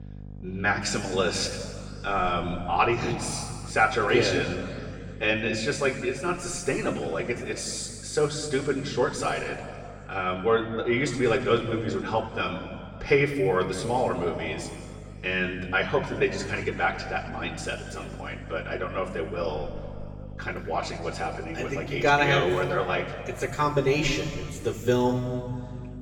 maximalist um Audience saturation, yeah. and it's just like it's not sustainable. Like it's it's so stupid and short sighted. Um, where it used to be like those movies would help them pay for the smaller movies, and I hope that they just kind of get back to that mindset at some yeah. point. But I don't know if they will. Kind of watching what's happening I with like you HBO, gotta have, where they're like, it's a combination. It's the film,